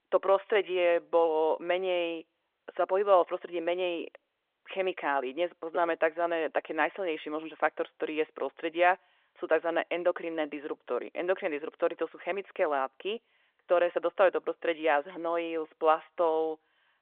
to prostredie bolo menej, sa pohybovalo v prostredí menej chemikáli. Dnes poznáme takzvané také najsilnejší možno faktor, ktorý je z prostredia. Sú tzv. endokrinné disruptory. Endokrinné disruptory to sú chemické látky, ktoré sa dostávajú do prostredia z hnojí, z plastov,